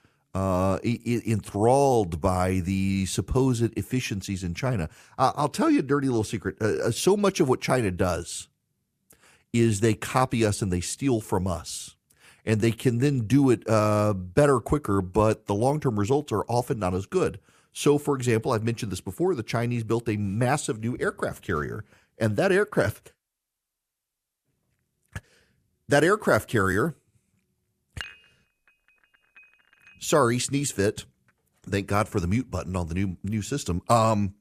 uh, enthralled by the supposed efficiencies in China. I'll tell you a dirty little secret uh, so much of what China does is they copy us and they steal from us and they can then do it uh, better quicker but the long-term results are often not as good. So for example, I've mentioned this before the Chinese built a massive new aircraft carrier and that aircraft that aircraft carrier, Sorry, sneeze fit. Thank God for the mute button on the new new system. Um,